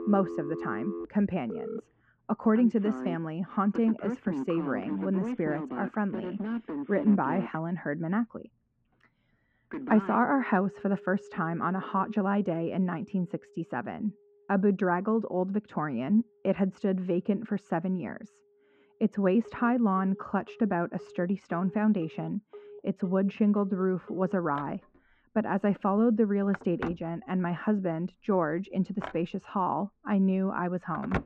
most of the time, companions? According to this family, haunting is for savoring when the spirits are friendly. Written by Helen Hurdman Ackley. I saw our house for the first time on a hot July day in 1967. A bedraggled old Victorian, it had stood vacant for seven years. Its waist high lawn clutched about a sturdy stone foundation, its wood shingled roof was awry. But as I followed the real estate agent and my husband, George, into the spacious hall, I knew I was home.